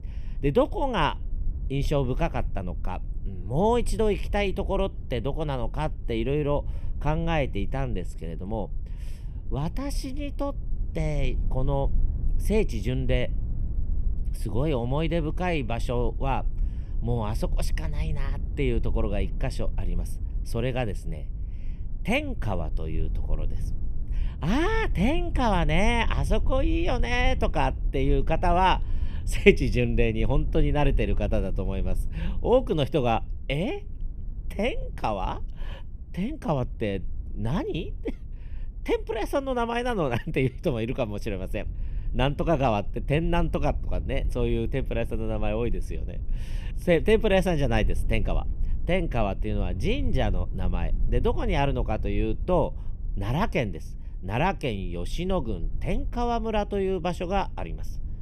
、でどこが印象深かったのかもう一度行きたいところってどこなのかっていろいろ考えていたんですけれども。私にとってこの聖地巡礼すごい思い出深い場所はもうあそこしかないなっていうところが一か所あります。それがですね天とというところですああ天川ねあそこいいよねとかっていう方は聖地巡礼に本当に慣れてる方だと思います。多くの人が「え天川天川って何?」って。天ぷら屋さんの名前なのなんていう人もいるかもしれません。なんとか川って天南とかとかね、そういう天ぷら屋さんの名前多いですよね。天ぷら屋さんじゃないです、天川。天川っていうのは神社の名前。で、どこにあるのかというと奈良県です。奈良県吉野郡天川村という場所があります